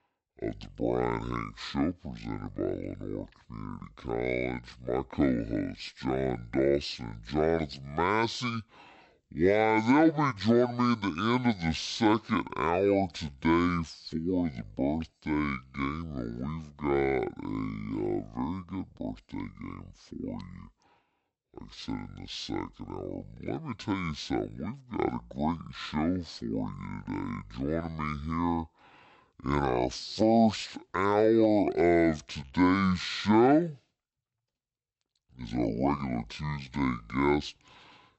Of the Brian Hanks show presented by Lenore Community College. My co hosts, John Dawson and Jonathan Massey. Why? They'll be joining me at the end of the second hour today for the birthday game. And we've got a uh, very good birthday game for you, like I said, in the second hour. But let me tell you something. We've got a great show for you today. Joining me here in our first hour of today's show is our regular Tuesday guest.